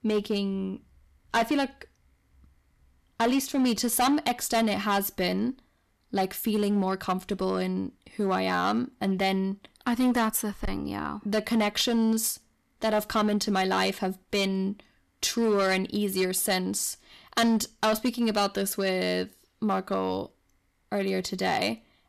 making. I feel like at least for me to some extent it has been like feeling more comfortable in who I am and then I think that's the thing yeah the connections that have come into my life have been truer and easier since and I was speaking about this with Marco earlier today